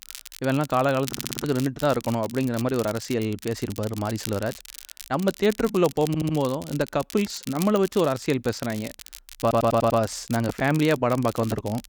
கால காலகாலத்துக்கு நின்றுட்டு தான் இருக்கணும் அப்படிங்கிற மாதிரி ஒரு அரசியல் பேசியிருப்பார் செல்வராஜ் நம்ம தேட்டருக்குள்ளே போகும்போதும் இந்த கப்பிள்ஸ் நம்மளை வச்சு ஒரு அரசியல் பேசுறாங்க பாஸ் நாங்கள் ஃபேமிலியாக படம் பார்க்க வந்திருக்கோம்